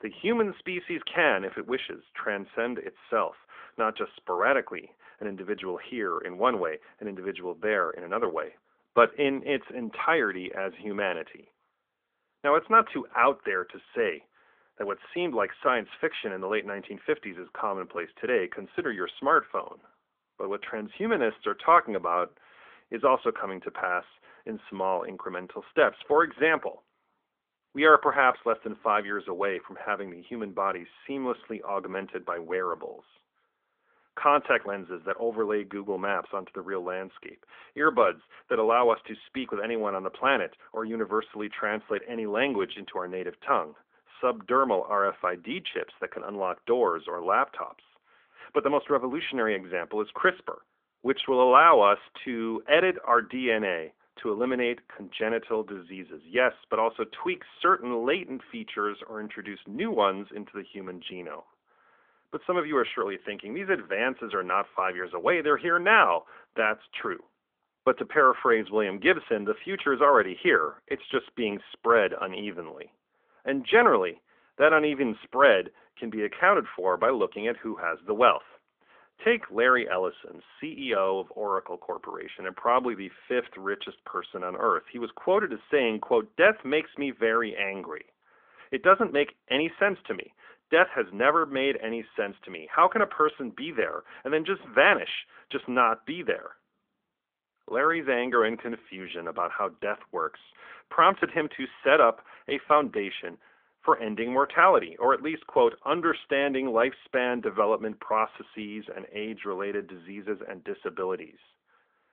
human species can, if it wishes, transcend itself, not just sporadically, an individual here in one way, an individual there in another way, but in its entirety as humanity. Now, it's not too out there to say that what seemed like science fiction in the late 1950s is commonplace today. Consider your smartphone. But what transhumanists are talking about is also coming to pass in small incremental steps. For example, we are perhaps less than five years away from having the human body seamlessly augmented by wearables. Contact lenses that overlay Google Maps onto the real landscape. Earbuds that allow us to speak with anyone on the planet or universally translate any language into our native tongue. Subdermal RFID chips that can unlock doors or laptops. But the most revolutionary example is CRISPR, which will allow us to edit our DNA to eliminate congenital diseases, yes, but also tweak certain latent features or introduce new ones into the human genome but some of you are surely thinking these advances are not five years away they're here now that's true but to paraphrase william gibson the future is already here it's just being spread unevenly and generally that uneven spread can be accounted for by looking at who has the wealth take larry ellison ceo of oracle corporation and probably the fifth richest person on earth he was quoted as saying quote death makes me very angry it doesn't make any sense to me. Death has never made any sense to me. How can a person be there and then just vanish, just not be there? Larry's anger and confusion about how death works prompted him to set up a foundation for ending mortality, or at least, quote, understanding lifespan development processes and age related diseases and disabilities.